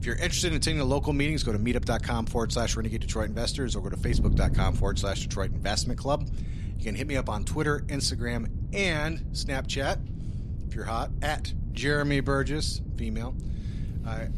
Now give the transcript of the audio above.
you're interested in attending the local meetings, go to meetup.com forward slash investors or go to facebook.com forward slash Detroit Investment Club. You can hit me up on Twitter, Instagram, and Snapchat if you're hot at jeremy burgess female uh,